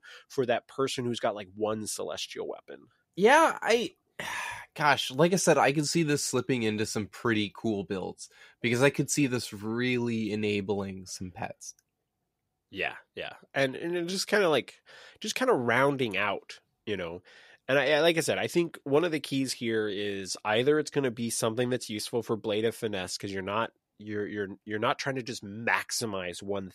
for that person who's got like one celestial weapon yeah i gosh like i said i can see this slipping into some pretty cool builds because i could see this really enabling some pets yeah yeah and and it just kind of like just kind of rounding out you know and I, like I said, I think one of the keys here is either it's going to be something that's useful for Blade of Finesse cuz you're not you're, you're you're not trying to just maximize one